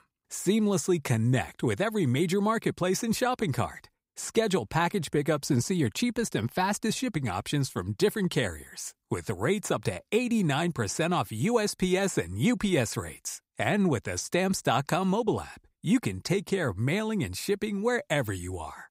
Seamlessly connect with every major marketplace and shopping cart. Schedule package pickups and see your cheapest and fastest shipping options from different carriers. With rates up to 89% off USPS and UPS rates. And with the Stamps.com mobile app, you can take care of mailing and shipping wherever you are.